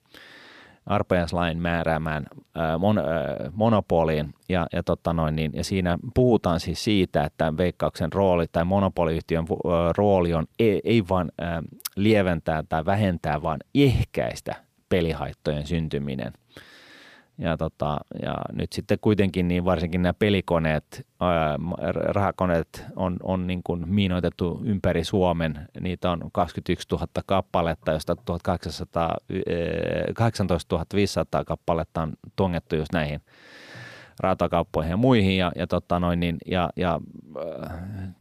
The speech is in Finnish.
RPS-lain määräämään monopoliin. Ja, ja, totta noin, niin, ja siinä puhutaan siis siitä, että veikkauksen rooli tai monopoliyhtiön rooli on, ei vaan lieventää tai vähentää, vaan ehkäistä pelihaittojen syntyminen. Ja, tota, ja nyt sitten kuitenkin niin varsinkin nämä pelikoneet, ää, rahakoneet on, on niin miinoitettu ympäri Suomen. Niitä on 21 000 kappaletta, josta 18 500 kappaletta on tuongettu just näihin raatakauppoihin ja muihin. Ja, ja tota noin niin, ja, ja